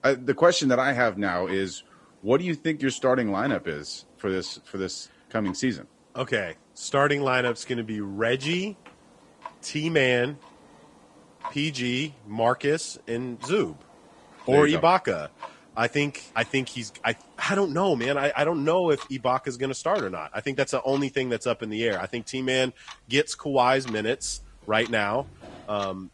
Uh, the question that I have now is what do you think your starting lineup is for this, for this coming season? Okay. Starting lineup's going to be Reggie, T-Man, PG, Marcus, and Zub or Ibaka. I think, I think he's, I, I don't know, man. I, I don't know if Ibaka is going to start or not. I think that's the only thing that's up in the air. I think T-Man gets Kawhi's minutes right now. Um,